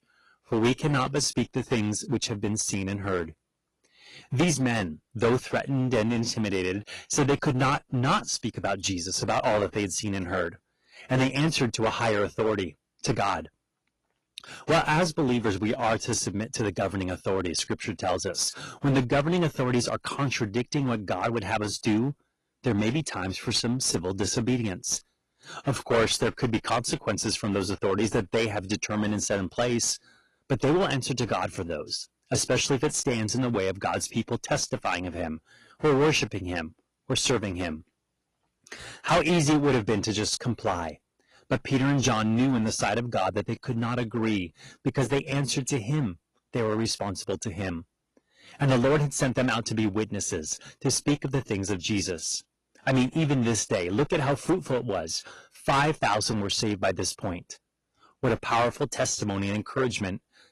for we cannot but speak the things which have been seen and heard. These men, though threatened and intimidated, said they could not not speak about Jesus, about all that they had seen and heard, and they answered to a higher authority, to God. Well, as believers, we are to submit to the governing authority, Scripture tells us. When the governing authorities are contradicting what God would have us do, there may be times for some civil disobedience. Of course, there could be consequences from those authorities that they have determined and set in place, but they will answer to God for those, especially if it stands in the way of God's people testifying of Him, or worshiping Him, or serving Him. How easy it would have been to just comply. But Peter and John knew in the sight of God that they could not agree because they answered to Him. They were responsible to Him. And the Lord had sent them out to be witnesses to speak of the things of Jesus. I mean, even this day, look at how fruitful it was. 5,000 were saved by this point. What a powerful testimony and encouragement